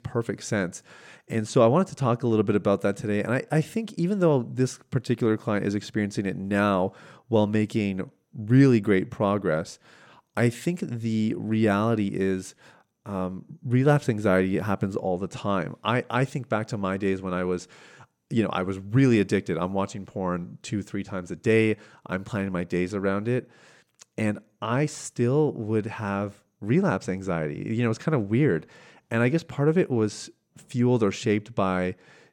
perfect sense and so I wanted to talk a little bit about that today and I, I think even though this particular client is experiencing it now while making really great progress, I think the reality is um, relapse anxiety happens all the time. I, I think back to my days when I was, you know, I was really addicted. I'm watching porn two, three times a day. I'm planning my days around it. And I still would have relapse anxiety. You know, it's kind of weird. And I guess part of it was fueled or shaped by,